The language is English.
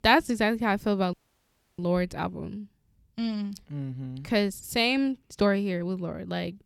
exactly how I feel about Lord's album. Mm. Mm-hmm. Cause same story here with Lord. Like